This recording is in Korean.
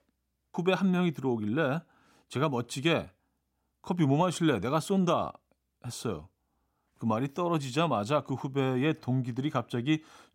후배 한 명이 들어오길래 제가 멋지게 커피 뭐 마실래? 내가 쏜다 했어요. 그 말이 떨어지자마자 그 후배의 동기들이 갑자기